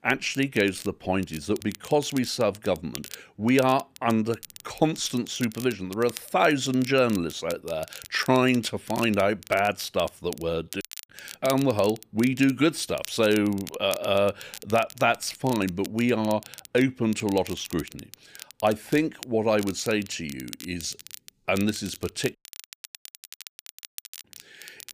actually goes to the point is that because we serve government, we are under constant supervision. There are a thousand journalists out there trying to find out bad stuff that we're doing. And on the whole, we do good stuff, so uh, uh, that that's fine. But we are open to a lot of scrutiny. I think what I would say to you is, and this is particularly